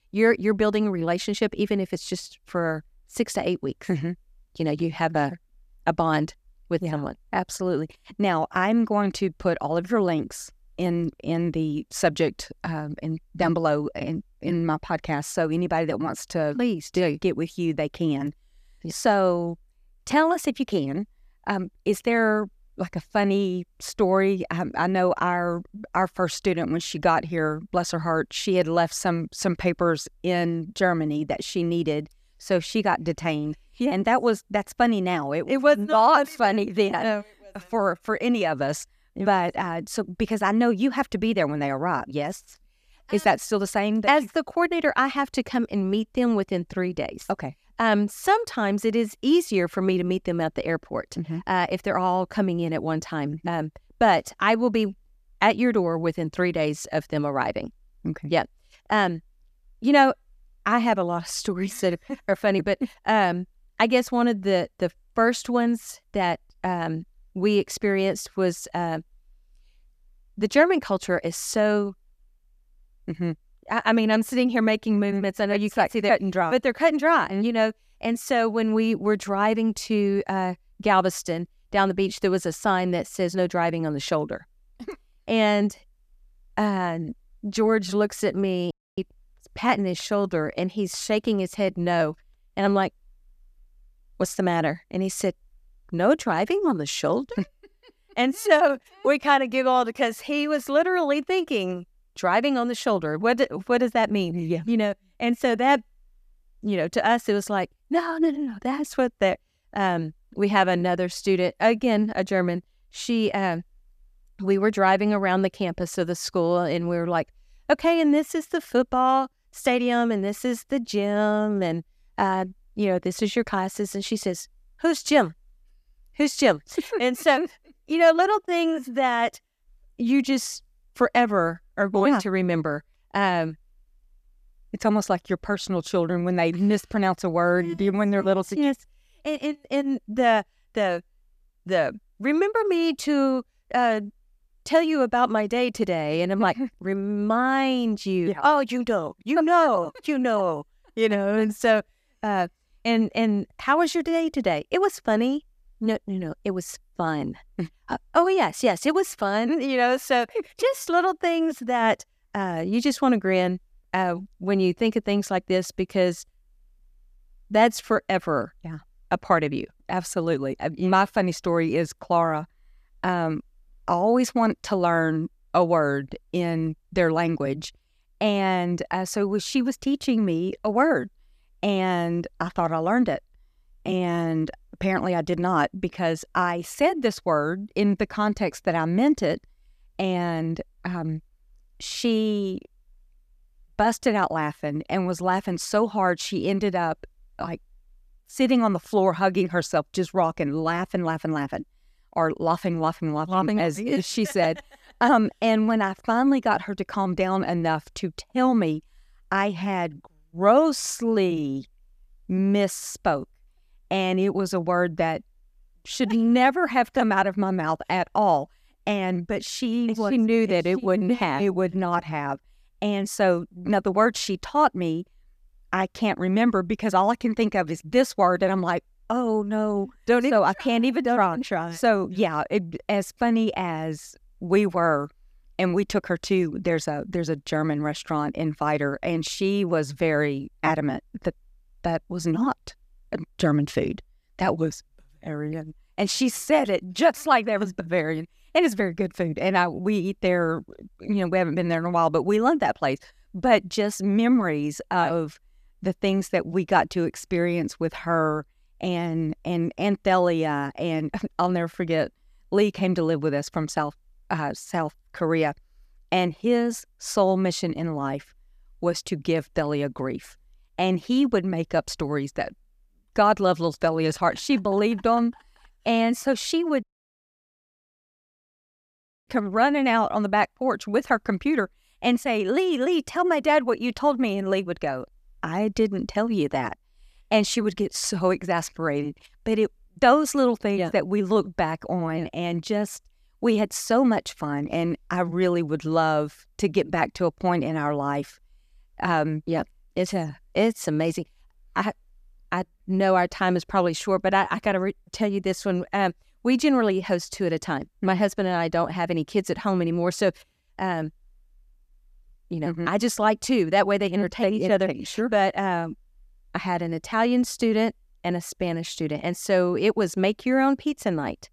You're you're building a relationship, even if it's just for six to eight weeks. Mm-hmm. You know, you have a a bond with yeah. someone. Absolutely. Now, I'm going to put all of your links in in the subject and um, down below in in my podcast. So anybody that wants to please get with you, they can. Yeah. So tell us if you can. Um, is there? like a funny story I, I know our our first student when she got here bless her heart she had left some some papers in Germany that she needed so she got detained yes. and that was that's funny now it, it was, was not funny, funny, funny then, then for, for for any of us it but uh, so because I know you have to be there when they arrive yes is uh, that still the same as you... the coordinator I have to come and meet them within three days okay. Um, sometimes it is easier for me to meet them at the airport mm-hmm. uh, if they're all coming in at one time um but I will be at your door within three days of them arriving okay yeah um you know I have a lot of stories that are funny but um I guess one of the the first ones that um we experienced was uh, the German culture is so mm-hmm. I mean, I'm sitting here making movements. I know you it's can like see cut they're cut But they're cut and dry, you know. And so when we were driving to uh, Galveston down the beach, there was a sign that says no driving on the shoulder. and uh, George looks at me he's patting his shoulder and he's shaking his head no. And I'm like, what's the matter? And he said, no driving on the shoulder? and so we kind of giggled because he was literally thinking... Driving on the shoulder. What what does that mean? Yeah. You know, and so that, you know, to us it was like, no, no, no, no. That's what that. Um, we have another student again, a German. She, um, uh, we were driving around the campus of the school, and we were like, okay, and this is the football stadium, and this is the gym, and uh, you know, this is your classes. And she says, "Who's Jim? Who's Jim?" and so, you know, little things that you just forever. Are going yeah. to remember? Um, it's almost like your personal children when they mispronounce a word when they're little. Yes, and, and, and the the the remember me to uh, tell you about my day today, and I'm like remind you. Yeah. Oh, you do You know. You know. You know. and so, uh, and and how was your day today? It was funny. No, no, no! It was fun. uh, oh yes, yes, it was fun. You know, so just little things that uh you just want to grin uh, when you think of things like this because that's forever, yeah, a part of you. Absolutely. Yeah. My funny story is Clara. I um, always want to learn a word in their language, and uh, so it was, she was teaching me a word, and I thought I learned it, and. Apparently I did not because I said this word in the context that I meant it and um, she busted out laughing and was laughing so hard she ended up like sitting on the floor, hugging herself, just rocking, laughing, laughing, laughing, or laughing, laughing, laughing as she said. Um, and when I finally got her to calm down enough to tell me I had grossly misspoke. And it was a word that should never have come out of my mouth at all. And but she and was, she knew that she it wouldn't would have it would not have. And so now the words she taught me, I can't remember because all I can think of is this word, and I'm like, oh no, don't so even I try, can't even don't try. Don't try. So yeah, it, as funny as we were, and we took her to there's a there's a German restaurant in Viter, and she was very adamant that that was not. German food. That was Bavarian. And she said it just like that was Bavarian. And it's very good food. And I we eat there you know, we haven't been there in a while, but we love that place. But just memories of the things that we got to experience with her and and, and Thelia and I'll never forget Lee came to live with us from South uh, South Korea. And his sole mission in life was to give Thelia grief. And he would make up stories that god loved little thalia's heart she believed them. and so she would come running out on the back porch with her computer and say lee lee tell my dad what you told me and lee would go i didn't tell you that and she would get so exasperated but it those little things yeah. that we look back on and just we had so much fun and i really would love to get back to a point in our life um yeah it's a it's amazing i I know our time is probably short, but I, I got to re- tell you this one. Um, we generally host two at a time. My husband and I don't have any kids at home anymore. So, um, you know, mm-hmm. I just like two. That way they entertain they each entertain. other. Sure. But um, I had an Italian student and a Spanish student. And so it was make your own pizza night.